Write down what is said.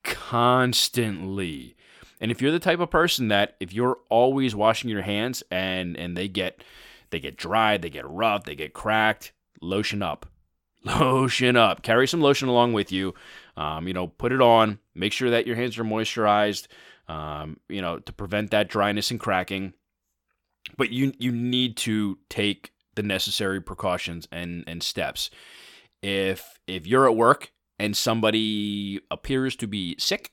constantly and if you're the type of person that if you're always washing your hands and and they get they get dried. They get rough. They get cracked. Lotion up, lotion up. Carry some lotion along with you. Um, you know, put it on. Make sure that your hands are moisturized. Um, you know, to prevent that dryness and cracking. But you you need to take the necessary precautions and and steps. If if you're at work and somebody appears to be sick